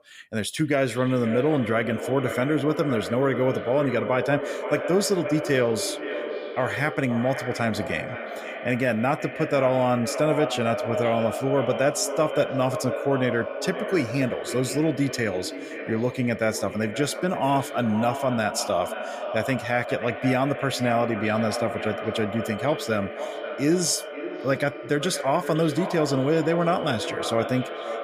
and there's two guys running in the middle and dragging four defenders with them and there's nowhere to go with the ball and you got to buy time like those little details are happening multiple times a game, and again, not to put that all on Stenovic and not to put that all on the floor, but that's stuff that an offensive coordinator typically handles. Those little details, you're looking at that stuff, and they've just been off enough on that stuff that I think Hackett, like beyond the personality, beyond that stuff, which I which I do think helps them, is like a, they're just off on those details in a way that they were not last year. So I think